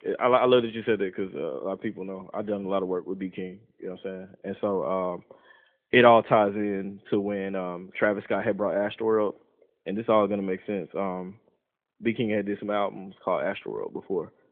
i, I love that you said that because uh, a lot of people know i have done a lot of work with b king you know what i'm saying and so um it all ties in to when um travis scott had brought ash to and this all is gonna make sense um B. King had did some albums called Astro World before,